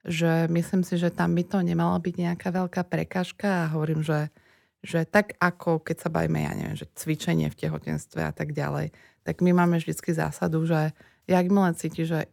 že myslím si, že tam by to nemala byť nejaká veľká prekažka. A hovorím, že, že tak ako keď sa bajme, ja neviem, že cvičenie v tehotenstve a tak ďalej, tak my máme vždy zásadu, že akmele cíti, že